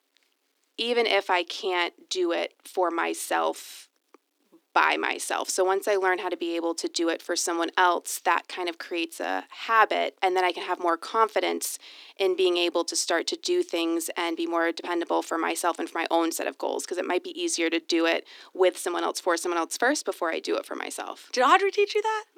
even if i can't do it for myself by myself. So once I learn how to be able to do it for someone else, that kind of creates a habit. And then I can have more confidence in being able to start to do things and be more dependable for myself and for my own set of goals. Because it might be easier to do it with someone else for someone else first before I do it for myself. Did Audrey teach you that?